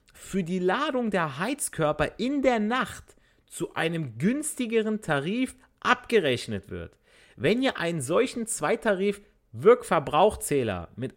für die Ladung der Heizkörper in der Nacht zu einem günstigeren Tarif abgerechnet wird. Wenn ihr einen solchen Zweitarif-Wirkverbrauchzähler mit